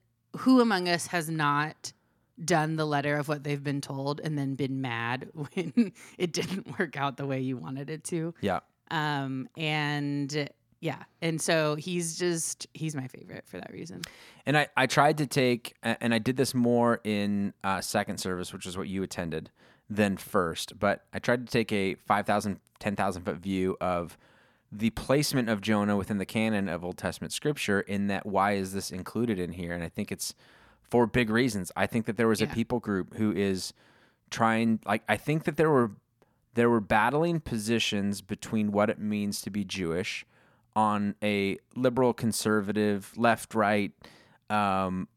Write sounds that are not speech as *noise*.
who among us has not done the letter of what they've been told and then been mad when *laughs* it didn't work out the way you wanted it to yeah um and yeah and so he's just he's my favorite for that reason and I I tried to take and I did this more in uh, second service which is what you attended than first but i tried to take a 5000 10000 foot view of the placement of jonah within the canon of old testament scripture in that why is this included in here and i think it's for big reasons i think that there was yeah. a people group who is trying like i think that there were there were battling positions between what it means to be jewish on a liberal conservative left right um,